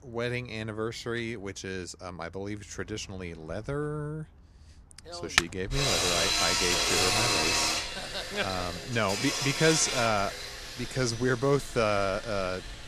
wedding anniversary which is um, i believe traditionally leather Hell so yeah. she gave me leather I, I gave to her my lace um, no be, because uh, because we're both uh uh